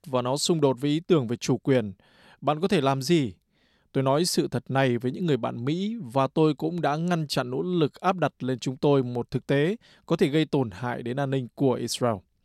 và nó xung đột với ý tưởng về chủ quyền. Bạn có thể làm gì tôi nói sự thật này với những người bạn mỹ và tôi cũng đã ngăn chặn nỗ lực áp đặt lên chúng tôi một thực tế có thể gây tổn hại đến an ninh của Israel